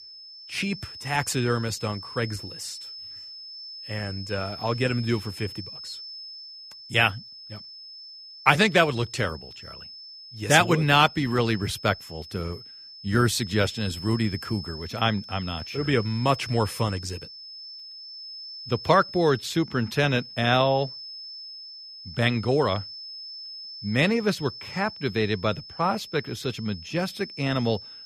Cheap taxidermist on Craigslist, and uh, I'll get him to do it for fifty bucks. Yeah, yeah, I think that would look terrible, Charlie. Yes, that would. would not be really respectful to your suggestion as Rudy the Cougar, which I'm I'm not sure. It would be a much more fun exhibit. The Park Board Superintendent Al Bangora. Many of us were captivated by the prospect of such a majestic animal.